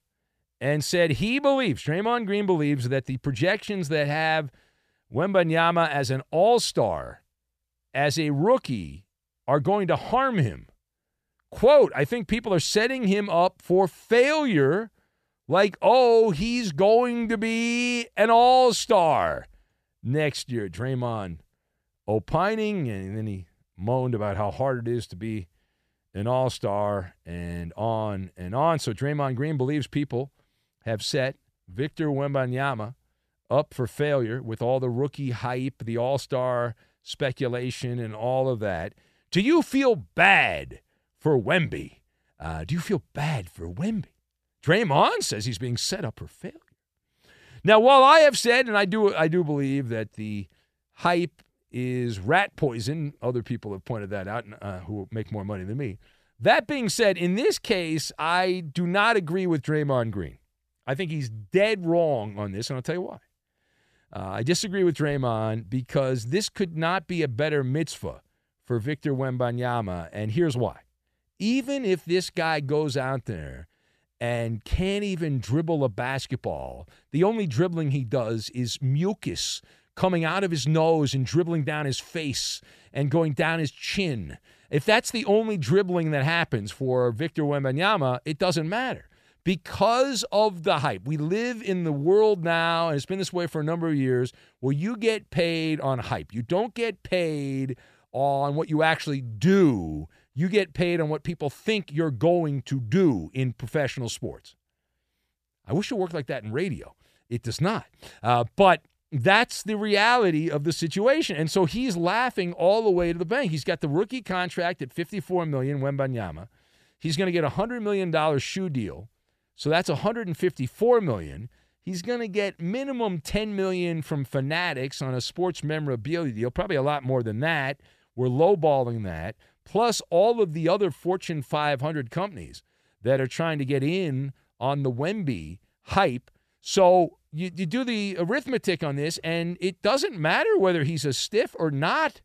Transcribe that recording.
and said he believes, Draymond Green believes, that the projections that have Wembanyama as an all star, as a rookie, are going to harm him. Quote I think people are setting him up for failure. Like, oh, he's going to be an all star next year. Draymond opining, and then he moaned about how hard it is to be an all star, and on and on. So, Draymond Green believes people have set Victor Wembanyama up for failure with all the rookie hype, the all star speculation, and all of that. Do you feel bad for Wemby? Uh, do you feel bad for Wemby? Draymond says he's being set up for failure. Now, while I have said, and I do, I do believe that the hype is rat poison, other people have pointed that out uh, who make more money than me. That being said, in this case, I do not agree with Draymond Green. I think he's dead wrong on this, and I'll tell you why. Uh, I disagree with Draymond because this could not be a better mitzvah for Victor Wembanyama, and here's why. Even if this guy goes out there, and can't even dribble a basketball. The only dribbling he does is mucus coming out of his nose and dribbling down his face and going down his chin. If that's the only dribbling that happens for Victor Wembanyama, it doesn't matter because of the hype. We live in the world now and it's been this way for a number of years where you get paid on hype. You don't get paid on what you actually do. You get paid on what people think you're going to do in professional sports. I wish it worked like that in radio. It does not. Uh, but that's the reality of the situation. And so he's laughing all the way to the bank. He's got the rookie contract at $54 million, Wemba He's going to get a $100 million shoe deal. So that's $154 million. He's going to get minimum $10 million from Fanatics on a sports memorabilia deal, probably a lot more than that. We're lowballing that. Plus, all of the other Fortune 500 companies that are trying to get in on the Wemby hype. So, you, you do the arithmetic on this, and it doesn't matter whether he's a stiff or not.